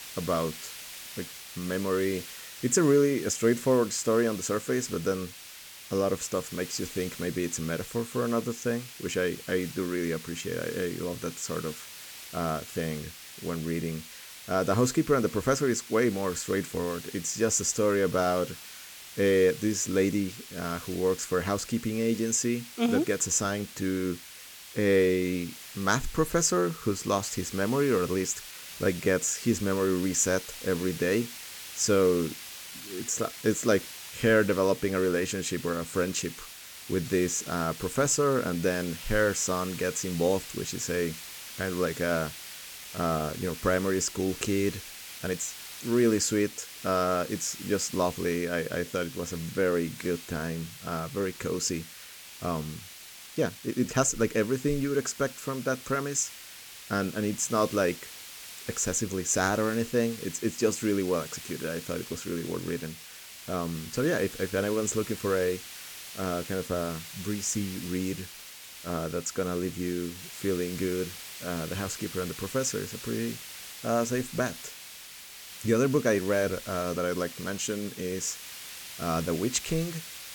about like memory it's a really a straightforward story on the surface but then a lot of stuff makes you think maybe it's a metaphor for another thing which i, I do really appreciate I, I love that sort of uh, thing when reading uh, the housekeeper and the professor is way more straightforward it's just a story about uh, this lady uh, who works for a housekeeping agency mm-hmm. that gets assigned to a math professor who's lost his memory, or at least like gets his memory reset every day. So it's it's like her developing a relationship or a friendship with this uh, professor, and then her son gets involved, which is a kind of like a uh, you know primary school kid, and it's. Really sweet. Uh it's just lovely. I I thought it was a very good time. Uh very cozy. Um yeah, it, it has like everything you would expect from that premise. And and it's not like excessively sad or anything. It's it's just really well executed. I thought it was really well written. Um so yeah, if, if anyone's looking for a uh, kind of a breezy read uh that's gonna leave you feeling good, uh the housekeeper and the professor is a pretty uh, safe bet. The other book I read uh, that I'd like to mention is uh, *The Witch King*